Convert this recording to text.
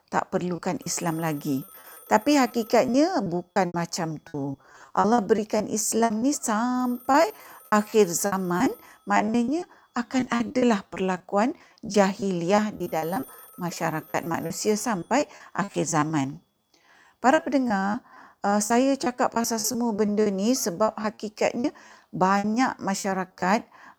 tak perlukan Islam lagi. Tapi hakikatnya bukan macam tu. Allah berikan Islam ni sampai akhir zaman, maknanya akan adalah perlakuan jahiliah di dalam masyarakat manusia sampai akhir zaman. Para pendengar, saya cakap pasal semua benda ni sebab hakikatnya banyak masyarakat